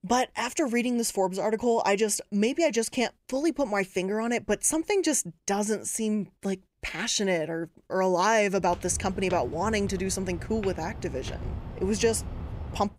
But after reading this Forbes article, I just, maybe I just can't fully put my finger on it, but something just doesn't seem like passionate or, or alive about this company about wanting to do something cool with activision it was just pump